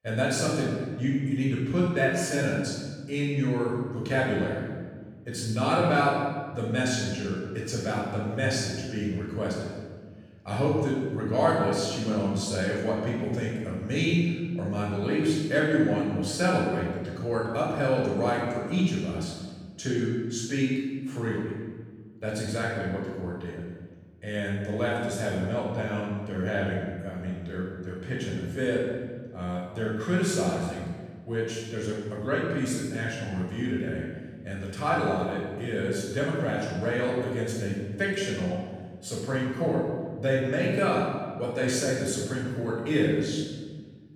and that's something you you need to put that sentence in your vocabulary. It's not about the messenger it's about the message being requested. I hope that regardless she went on to say of what people think of me or my beliefs, everyone will celebrate that the court upheld the right for each of us to speak freely. That's exactly what the court did. And the left is having a meltdown. They're having, I mean, they're, they're pitching a fit. Uh, they're criticizing, which there's a, a great piece at National Review today, and the title of it is Democrats Rail Against a Fictional Supreme Court. They make up what they say the Supreme Court is,